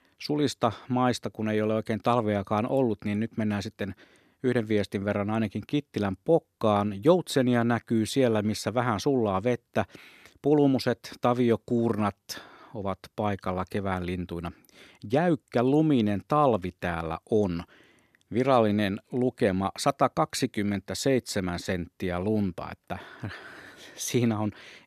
sulista maista, kun ei ole oikein talveakaan ollut, niin nyt mennään sitten yhden viestin verran ainakin Kittilän pokkaan. Joutsenia näkyy siellä, missä vähän sullaa vettä. Pulumuset, taviokuurnat ovat paikalla kevään lintuina. Jäykkä luminen talvi täällä on. Virallinen lukema 127 senttiä lunta, että <tuh-> siinä on